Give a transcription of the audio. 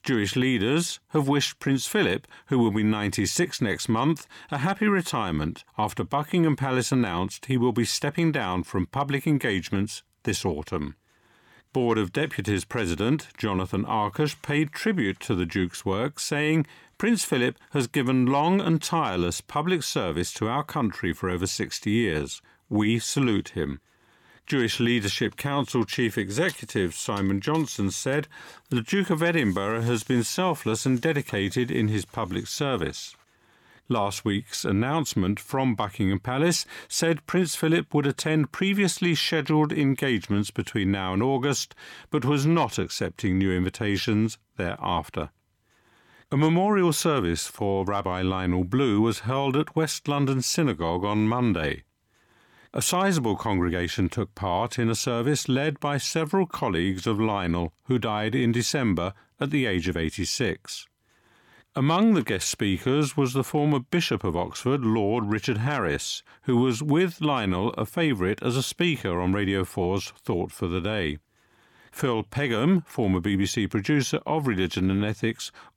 Jewish leaders have wished Prince Philip, who will be 96 next month, a happy retirement after Buckingham Palace announced he will be stepping down from public engagements this autumn. Board of Deputies President Jonathan Arkush paid tribute to the Duke's work, saying, Prince Philip has given long and tireless public service to our country for over 60 years. We salute him. Jewish Leadership Council Chief Executive Simon Johnson said the Duke of Edinburgh has been selfless and dedicated in his public service. Last week's announcement from Buckingham Palace said Prince Philip would attend previously scheduled engagements between now and August, but was not accepting new invitations thereafter. A memorial service for Rabbi Lionel Blue was held at West London Synagogue on Monday. A sizable congregation took part in a service led by several colleagues of Lionel, who died in December at the age of 86. Among the guest speakers was the former Bishop of Oxford, Lord Richard Harris, who was with Lionel a favourite as a speaker on Radio 4's Thought for the Day. Phil Pegham, former BBC producer of Religion and Ethics,